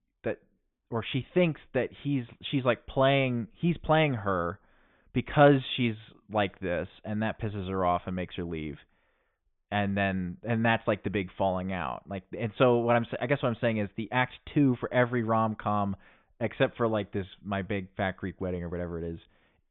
or she thinks that he's she's like playing he's playing her because she's like this and that pisses her off and makes her leave and then and that's like the big falling out like and so what i'm i guess what i'm saying is the act 2 for every rom-com except for like this my big fat greek wedding or whatever it is